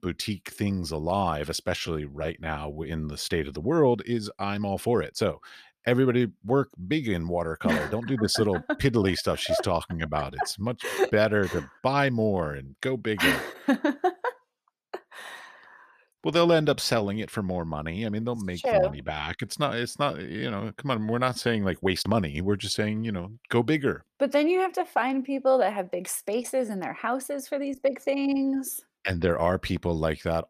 boutique things alive, especially right now in the state of the world, is I'm all for it. So, everybody work big in watercolor don't do this little piddly stuff she's talking about it's much better to buy more and go bigger well they'll end up selling it for more money i mean they'll make the money back it's not it's not you know come on we're not saying like waste money we're just saying you know go bigger but then you have to find people that have big spaces in their houses for these big things and there are people like that